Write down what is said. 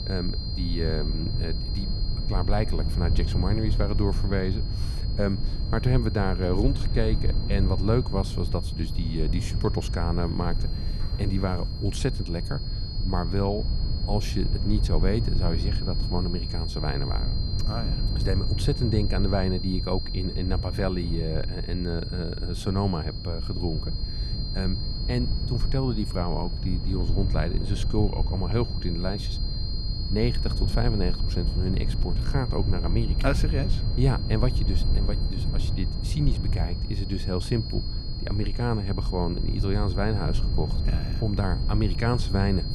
um, die, um, die, die klaarblijkelijk vanuit Jackson Wineries waren doorverwezen. Um, maar toen hebben we daar uh, rondgekeken. En wat leuk was, was dat ze dus die, uh, die super Toscane maakten en die waren ontzettend lekker. Maar wel als je het niet zou weten, zou je zeggen dat het gewoon Amerikaanse wijnen waren. Ah, ja. Dus Ze me ontzettend denken aan de wijnen die ik ook in, in Napa Valley uh, en uh, uh, Sonoma heb uh, gedronken. Um, en toen vertelde die vrouw ook, die, die ons rondleidde, en ze scoren ook allemaal heel goed in de lijstjes: 90 tot 95 procent van hun export gaat ook naar Amerika. er is? Ja, en wat, je dus, en wat je dus als je dit cynisch bekijkt, is het dus heel simpel: die Amerikanen hebben gewoon een Italiaans wijnhuis gekocht ja, ja. om daar Amerikaanse wijnen